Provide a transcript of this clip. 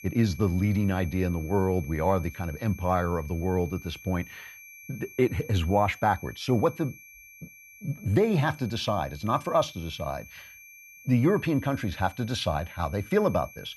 it is the leading idea in the world we are the kind of empire of the world at this point it has washed backwards so what the they have to decide it's not for us to decide the european countries have to decide how they feel about this